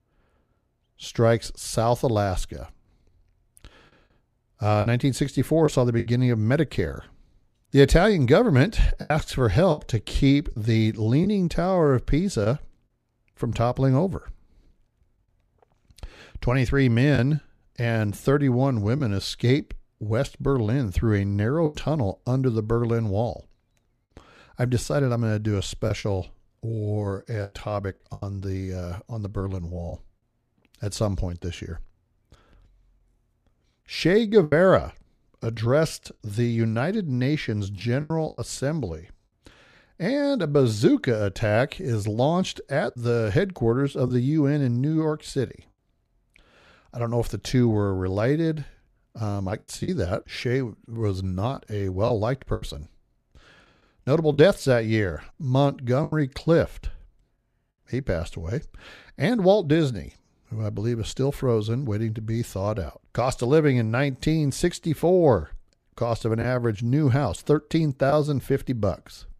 Strikes South Alaska. Uh, 1964 saw the beginning of Medicare. The Italian government asks for help to keep the Leaning Tower of Pisa from toppling over. 23 men and 31 women escape West Berlin through a narrow tunnel under the Berlin Wall. I've decided I'm going to do a special or a topic on the, uh, on the Berlin Wall. At some point this year, Shea Guevara addressed the United Nations General Assembly, and a bazooka attack is launched at the headquarters of the UN in New York City. I don't know if the two were related. Um, I could see that. Shea was not a well liked person. Notable deaths that year Montgomery Clift, he passed away, and Walt Disney. Who i believe is still frozen waiting to be thought out cost of living in nineteen sixty four cost of an average new house thirteen thousand fifty bucks